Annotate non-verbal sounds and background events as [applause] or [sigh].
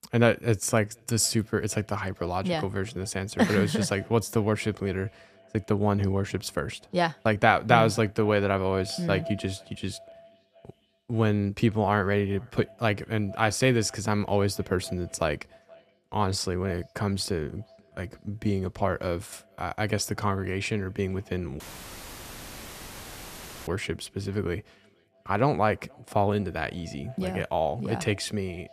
and that it's like the super it's like the hyperlogical yeah. version of this answer but it was just [laughs] like what's the worship leader like the one who worships first. Yeah. Like that that mm. was like the way that I've always mm. like you just you just when people aren't ready to put like and I say this cuz I'm always the person that's like honestly when it comes to like being a part of I guess the congregation or being within worship specifically I don't like fall into that easy yeah. like at all. Yeah. It takes me